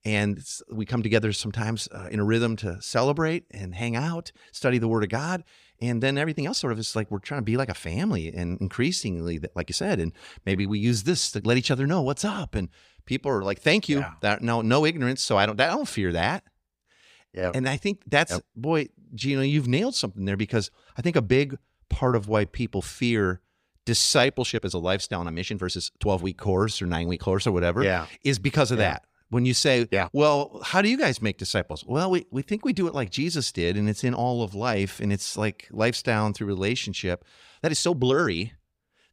And we come together sometimes uh, in a rhythm to celebrate and hang out, study the word of God, and then everything else sort of is like we're trying to be like a family. And increasingly, like you said, and maybe we use this to let each other know what's up. And people are like, "Thank you, yeah. that, no no ignorance." So I don't that, I don't fear that. Yep. And I think that's yep. boy, Gino, you've nailed something there because I think a big part of why people fear discipleship as a lifestyle and a mission versus twelve week course or nine week course or whatever yeah. is because of yeah. that. When you say, yeah. well, how do you guys make disciples? Well, we, we think we do it like Jesus did and it's in all of life and it's like lifestyle and through relationship that is so blurry